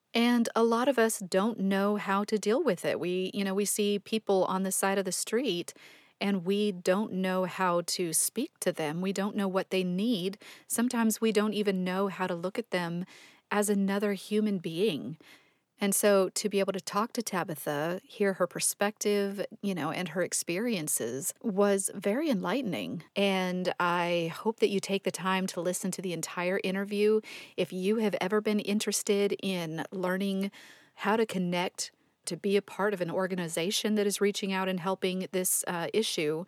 and a lot of us don't know how to deal with it. We, you know, we see people on the side of the street. And we don't know how to speak to them. We don't know what they need. Sometimes we don't even know how to look at them as another human being. And so to be able to talk to Tabitha, hear her perspective, you know, and her experiences was very enlightening. And I hope that you take the time to listen to the entire interview. If you have ever been interested in learning how to connect, to be a part of an organization that is reaching out and helping this uh, issue